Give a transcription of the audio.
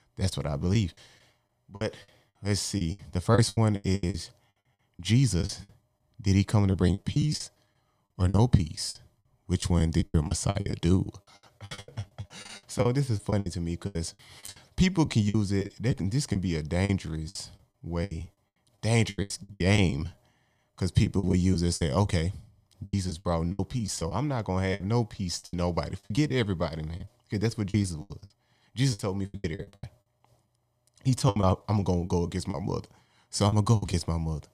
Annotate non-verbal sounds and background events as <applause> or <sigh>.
That's what I believe. But Let's see. The first one is Jesus. Did he come to bring peace or no peace? Which one did your Messiah do? <laughs> so, this is funny to me because people can use it. This can be a dangerous way, dangerous game because people will use it and say, okay, Jesus brought no peace. So, I'm not going to have no peace to nobody. Forget everybody, man. That's what Jesus was. Jesus told me, forget everybody. He told me, I'm going to go against my mother. So I'm going to go against my mother.